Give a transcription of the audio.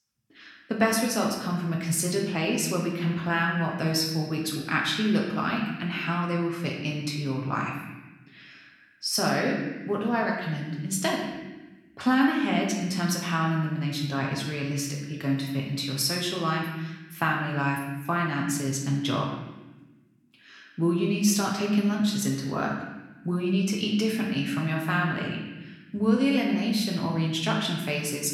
The best results come from a considered place where we can plan what those four weeks will actually look like and how they will fit into your life. So, what do I recommend instead? Plan ahead in terms of how an elimination diet is realistically going to fit into your social life, family life, finances, and job. Will you need to start taking lunches into work? Will you need to eat differently from your family? Will the elimination or reinstruction phases